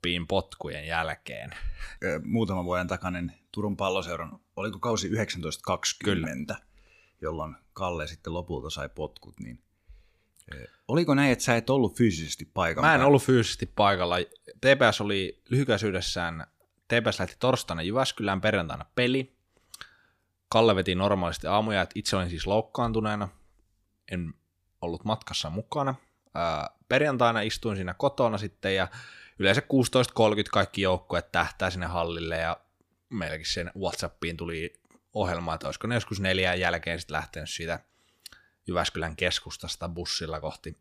potkujen jälkeen? Muutaman vuoden takainen Turun palloseuran, oliko kausi 19.20, Kyllä. jolloin Kalle sitten lopulta sai potkut, niin e- Oliko näin, että sä et ollut fyysisesti paikalla? Mä en päin? ollut fyysisesti paikalla. TPS oli lyhykäisyydessään, TPS lähti torstaina Jyväskylään perjantaina peli, Kalle veti normaalisti aamuja, että itse olin siis loukkaantuneena, en ollut matkassa mukana. Ää, perjantaina istuin siinä kotona sitten ja yleensä 16.30 kaikki joukkueet tähtää sinne hallille ja melkein sen Whatsappiin tuli ohjelma, että olisiko ne joskus neljän jälkeen sitten lähtenyt siitä Jyväskylän keskustasta bussilla kohti